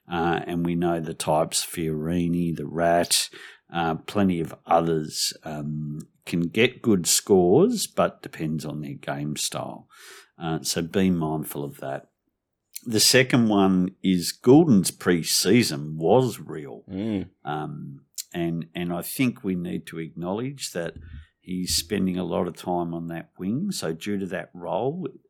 Uh, and we know the types Fiorini, the Rat, uh, plenty of others um, can get good scores, but depends on their game style. Uh, so be mindful of that. The second one is Goulden's pre-season was real, mm. um, and and I think we need to acknowledge that he's spending a lot of time on that wing. So due to that role,